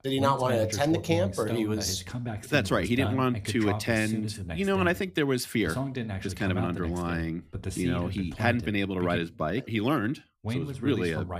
did he not want to attend the camp or he was that's right. He didn't want to attend, you know, and I think there was fear is kind of an underlying, you know, he hadn't been able to ride his bike. He learned. So it was really a